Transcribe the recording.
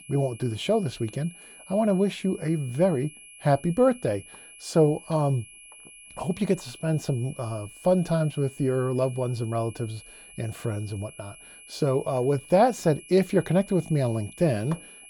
we won't do the show this weekend, I want to wish you a very happy birthday. So, um, hope you get to spend some uh, fun times with your loved ones and relatives and friends and whatnot so uh, with that said if you're connected with me on linkedin